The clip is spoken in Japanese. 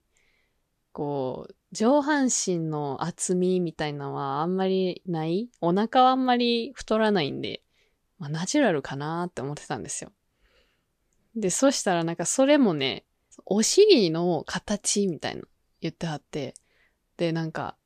こう、上半身の厚みみたいなのはあんまりないお腹はあんまり太らないんで、まあ、ナチュラルかなって思ってたんですよ。で、そしたらなんかそれもね、お尻の形みたいな言ってはって、で、なんか